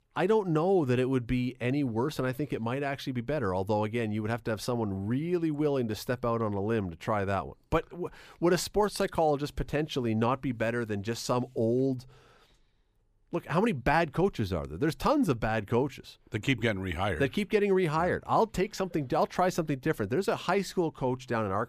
I don't know that it would be any worse, and I think it might actually be better. Although again, you would have to have someone really willing to step out on a limb to try that one. But w- would a sports psychologist potentially not be better than just some old? Look, how many bad coaches are there? There's tons of bad coaches. That keep getting rehired. They keep getting rehired. I'll take something, I'll try something different. There's a high school coach down in